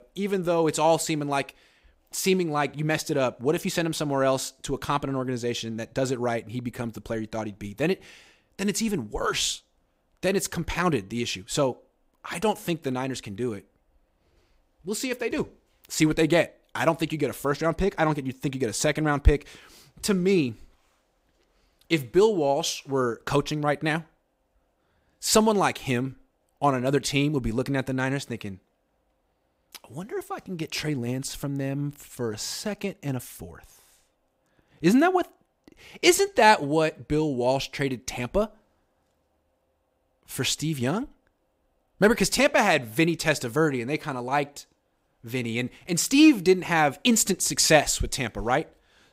even though it's all seeming like seeming like you messed it up, what if you send him somewhere else to a competent organization that does it right and he becomes the player you thought he'd be? Then it then it's even worse. Then it's compounded the issue. So I don't think the Niners can do it. We'll see if they do. See what they get. I don't think you get a first round pick. I don't get you think you get a second round pick. To me, if Bill Walsh were coaching right now, someone like him on another team would be looking at the Niners thinking, "I wonder if I can get Trey Lance from them for a second and a 4th Isn't that what Isn't that what Bill Walsh traded Tampa for Steve Young? Remember cuz Tampa had Vinnie Testaverde, and they kind of liked vinny and and steve didn't have instant success with tampa right